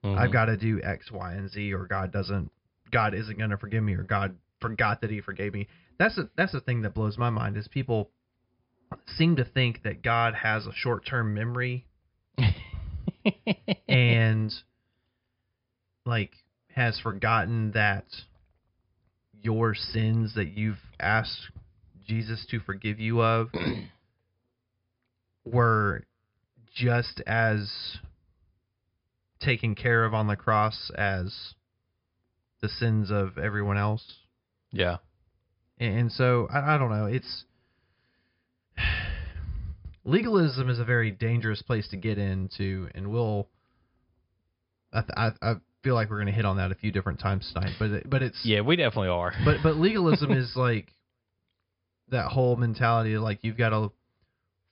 I've got to do x y and z or God doesn't God isn't going to forgive me or God forgot that he forgave me that's a that's a thing that blows my mind is people seem to think that God has a short-term memory and like has forgotten that your sins that you've asked Jesus to forgive you of were just as taken care of on the cross as the sins of everyone else. Yeah, and so I don't know. It's legalism is a very dangerous place to get into, and we'll. I I. Feel like we're going to hit on that a few different times tonight but it, but it's Yeah, we definitely are. But but legalism is like that whole mentality of like you've got to